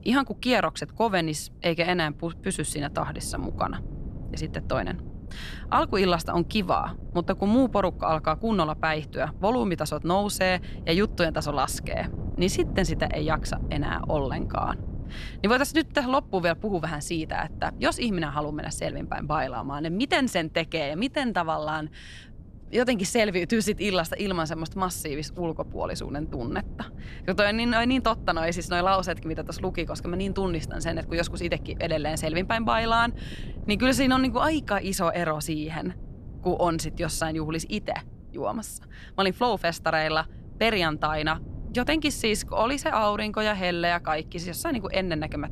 Ihan kuin kierrokset kovenis eikä enää pysy siinä tahdissa mukana. Ja sitten toinen. Alkuillasta on kivaa, mutta kun muu porukka alkaa kunnolla päihtyä, volyymitasot nousee ja juttujen taso laskee, niin sitten sitä ei jaksa enää ollenkaan. Niin voitaisiin nyt tähän loppuun vielä puhua vähän siitä, että jos ihminen haluaa mennä selvinpäin bailaamaan, niin miten sen tekee ja miten tavallaan jotenkin selviytyy sit illasta ilman semmoista massiivista ulkopuolisuuden tunnetta. Ja toi on niin, on niin totta noi totta siis noi lauseetkin, mitä tässä luki, koska mä niin tunnistan sen, että kun joskus itsekin edelleen selvinpäin bailaan, niin kyllä siinä on niin kuin aika iso ero siihen, kun on sitten jossain juhlis itse juomassa. Mä olin flowfestareilla perjantaina, jotenkin siis oli se aurinko ja helle ja kaikki, siis jossain niinku